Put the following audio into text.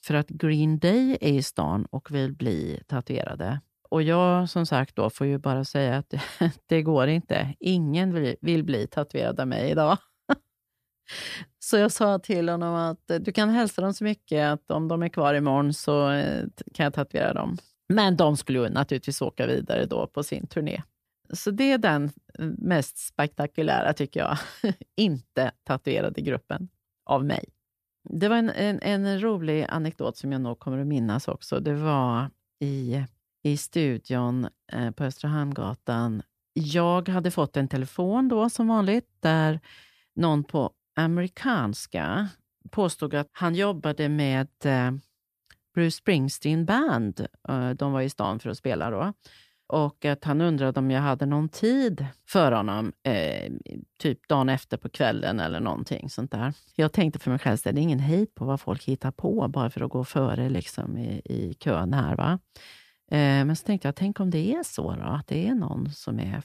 För att Green Day är i stan och vill bli tatuerade. Och Jag, som sagt, då får ju bara säga att det går inte. Ingen vill bli tatuerad av mig idag. Så jag sa till honom att du kan hälsa dem så mycket att om de är kvar imorgon så kan jag tatuera dem. Men de skulle ju naturligtvis åka vidare då på sin turné. Så det är den mest spektakulära, tycker jag, inte tatuerade gruppen av mig. Det var en, en, en rolig anekdot som jag nog kommer att minnas också. Det var i i studion på Östra Hamngatan. Jag hade fått en telefon då som vanligt, där någon på amerikanska påstod att han jobbade med Bruce Springsteen Band. De var i stan för att spela då. Och att han undrade om jag hade någon tid för honom, typ dagen efter på kvällen eller någonting sånt där. Jag tänkte för mig själv, det är ingen hejd på vad folk hittar på, bara för att gå före liksom, i, i kön här. va? Men så tänkte jag, tänk om det är så, då, att det är någon som är